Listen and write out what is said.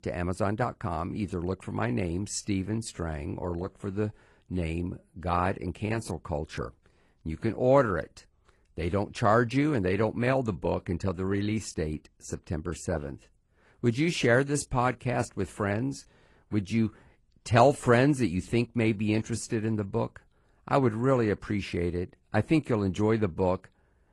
to Amazon.com, either look for my name, Stephen Strang, or look for the name God and Cancel Culture. You can order it. They don't charge you and they don't mail the book until the release date, September 7th. Would you share this podcast with friends? Would you tell friends that you think may be interested in the book? I would really appreciate it. I think you'll enjoy the book.